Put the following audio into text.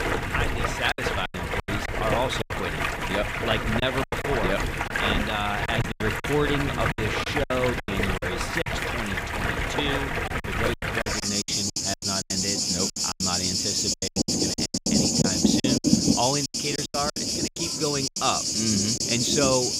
Highly satisfied employees are also quitting. Yep, like never before. Yep. and uh, as the recording of this show, January sixth, twenty twenty two, the Great Resignation has not ended. Nope, I'm not anticipating it's going to end anytime soon. All indicators are it's going to keep going up. Mm-hmm. And so,